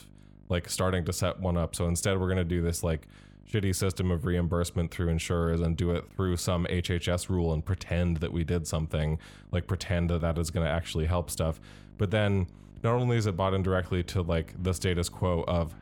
like starting to set one up. So instead, we're going to do this like shitty system of reimbursement through insurers and do it through some HHS rule and pretend that we did something like pretend that that is going to actually help stuff. But then not only is it bought in directly to like the status quo of